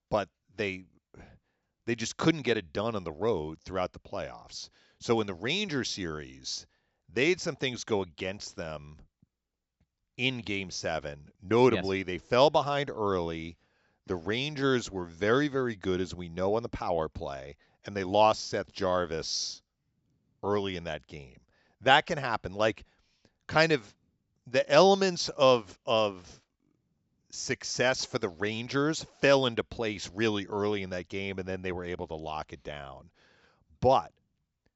but they they just couldn't get it done on the road throughout the playoffs so in the Rangers series they had some things go against them in game 7 notably yes. they fell behind early the Rangers were very very good as we know on the power play and they lost Seth Jarvis early in that game. That can happen. Like kind of the elements of of success for the Rangers fell into place really early in that game and then they were able to lock it down. But